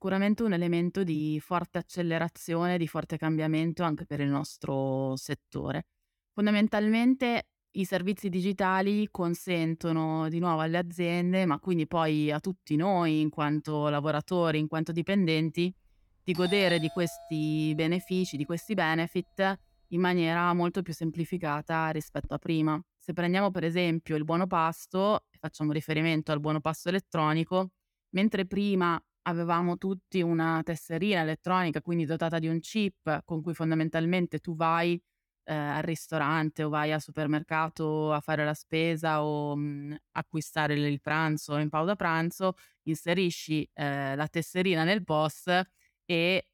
un elemento di forte accelerazione, di forte cambiamento anche per il nostro settore. Fondamentalmente, i servizi digitali consentono di nuovo alle aziende, ma quindi poi a tutti noi, in quanto lavoratori, in quanto dipendenti, di godere di questi benefici, di questi benefit in maniera molto più semplificata rispetto a prima se prendiamo per esempio il buono pasto facciamo riferimento al buono pasto elettronico mentre prima avevamo tutti una tesserina elettronica quindi dotata di un chip con cui fondamentalmente tu vai eh, al ristorante o vai al supermercato a fare la spesa o mh, acquistare il pranzo in pausa pranzo inserisci eh, la tesserina nel post e